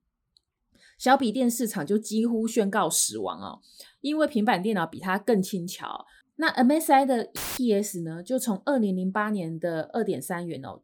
，小笔电市场就几乎宣告死亡哦，因为平板电脑比它更轻巧。那 MSI 的 EPS 呢，就从二零零八年的二点三元哦